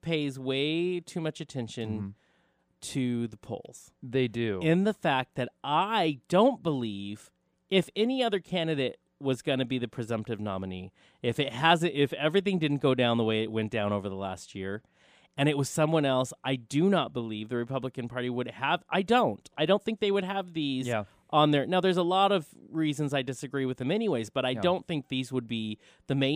pays way too much attention. Mm to the polls they do in the fact that i don't believe if any other candidate was going to be the presumptive nominee if it has if everything didn't go down the way it went down over the last year and it was someone else i do not believe the republican party would have i don't i don't think they would have these yeah. On their, now, there's a lot of reasons I disagree with them, anyways, but I yeah. don't think these would be the